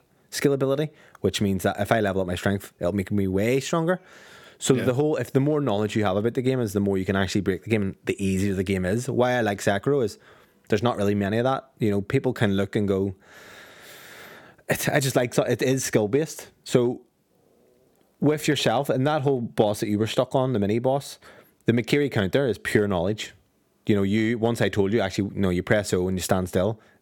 skill ability, which means that if I level up my strength, it'll make me way stronger. So yeah. the whole, if the more knowledge you have about the game is the more you can actually break the game, the easier the game is. Why I like Sekiro is there's not really many of that. You know, people can look and go. I just like so it is skill based. So with yourself and that whole boss that you were stuck on the mini boss, the Makiri counter is pure knowledge. You know, you once I told you actually, you no, know, you press O and you stand still,